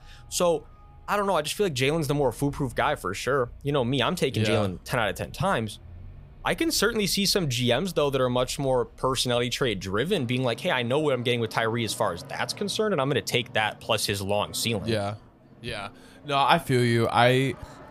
So I don't know I just feel like Jalen's the more foolproof guy for sure. You know me, I'm taking yeah. Jalen 10 out of 10 times. I can certainly see some GMs though that are much more personality trade driven being like hey I know what I'm getting with Tyree as far as that's concerned and I'm going to take that plus his long ceiling. Yeah. Yeah. No, I feel you. I